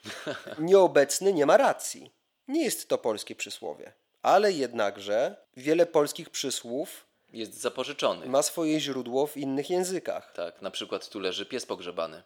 Nieobecny nie ma racji. Nie jest to polskie przysłowie. Ale jednakże wiele polskich przysłów. Jest zapożyczonych. Ma swoje źródło w innych językach. Tak, na przykład. Tu leży pies pogrzebany.